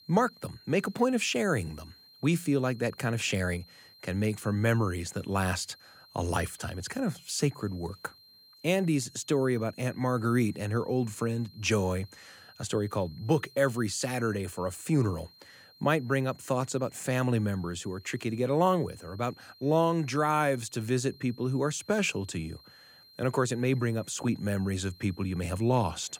mark them, make a point of sharing them. We feel like that kind of sharing can make for memories that last a lifetime. It's kind of sacred work andy's story about aunt marguerite and her old friend joy a story called book every saturday for a funeral might bring up thoughts about family members who are tricky to get along with or about long drives to visit people who are special to you and of course it may bring up sweet memories of people you may have lost